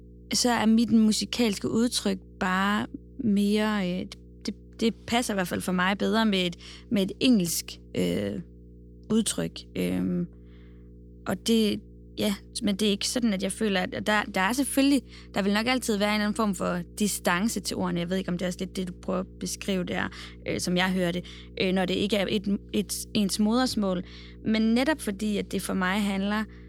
så er mit musikalske udtryk bare mere... Øh, det, det passer i hvert fald for mig bedre med et, med et engelsk øh, udtryk. Øh, og det... Ja, men det er ikke sådan, at jeg føler, at der, der er selvfølgelig, der vil nok altid være en eller anden form for distance til ordene. Jeg ved ikke, om det er også lidt det, du prøver at beskrive der, øh, som jeg hører det, øh, når det ikke er et, et, ens modersmål. Men netop fordi, at det for mig handler